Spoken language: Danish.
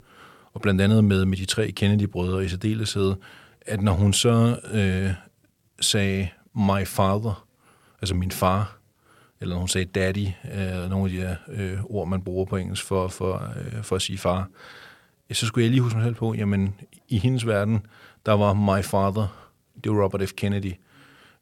og blandt andet med de tre Kennedy-brødre i særdeleshed, at når hun så sagde, my father", altså min far, eller når hun sagde, daddy, nogle af de ord, man bruger på engelsk for at sige far så skulle jeg lige huske mig selv på, jamen i hendes verden, der var my father, det var Robert F. Kennedy.